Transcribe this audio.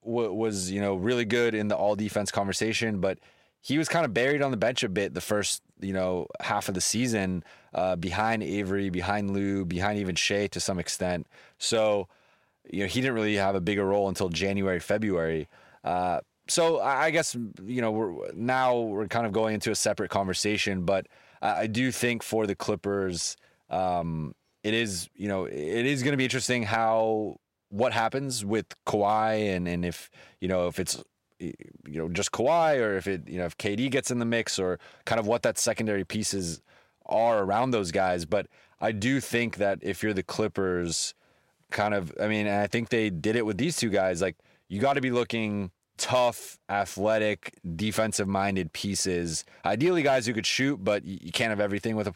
w- was, you know, really good in the all defense conversation, but he was kind of buried on the bench a bit. The first, you know, half of the season, uh, behind Avery, behind Lou, behind even Shea to some extent. So, you know, he didn't really have a bigger role until January, February. Uh, so I guess you know we're now we're kind of going into a separate conversation, but I do think for the Clippers, um, it is you know it is going to be interesting how what happens with Kawhi and, and if you know if it's you know just Kawhi or if it you know if KD gets in the mix or kind of what that secondary pieces are around those guys, but I do think that if you're the Clippers, kind of I mean and I think they did it with these two guys like you got to be looking. Tough, athletic, defensive-minded pieces. Ideally guys who could shoot, but you can't have everything with a